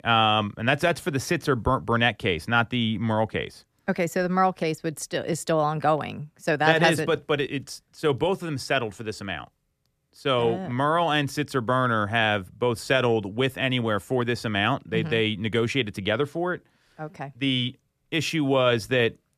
Um, and that's that's for the Sitzer Burnett case, not the Merle case. Okay, so the Merle case would still is still ongoing. So that, that has is, it- but but it's so both of them settled for this amount. So yeah. Merle and Sitzer Burner have both settled with anywhere for this amount. They mm-hmm. they negotiated together for it. Okay. The issue was that.